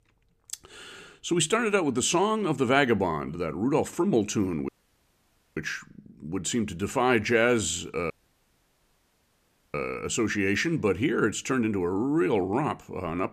So we started out with the Song of the Vagabond, that Rudolf Frimmel tune, which would seem to defy jazz uh, association, but here it's turned into a real romp, uh, an